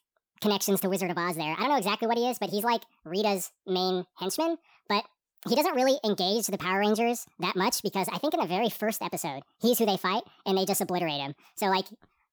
connections to Wizard of Oz there. I don't know exactly what he is, but he's like Rita's main henchman. But he doesn't really engage the Power Rangers that much because I think in the very first episode, he's who they fight and they just obliterate him. So, like,